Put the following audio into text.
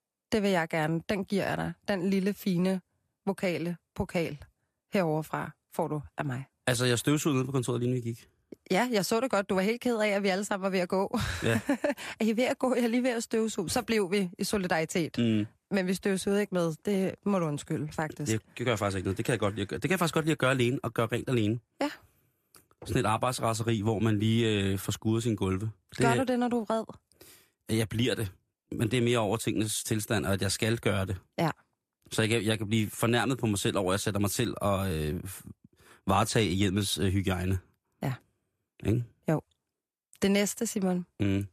Det vil jeg gerne. Den giver jeg dig. Den lille, fine, vokale pokal herovre fra får du af mig. Altså, jeg støvsugede ude på kontoret, lige nu gik. Ja, jeg så det godt. Du var helt ked af, at vi alle sammen var ved at gå. Ja. vi I ved at gå? Jeg er I lige ved at støvsuge. Så blev vi i solidaritet. Mm. Men vi støvsugede ikke med, det må du undskylde, faktisk. Det, det gør jeg faktisk ikke noget. Det kan jeg, godt Det kan jeg faktisk godt lide at gøre alene, og gøre rent alene. Ja. Sådan et arbejdsraseri, hvor man lige øh, får skudt sin gulve. Det, gør jeg, du det, når du er vred? Jeg bliver det. Men det er mere over tingens tilstand, og at jeg skal gøre det. Ja. Så jeg, jeg kan blive fornærmet på mig selv over, at jeg sætter mig til at øh, varetage hjemmes hygiejne. Ja. Ikke? Jo. Det næste, Simon, mm.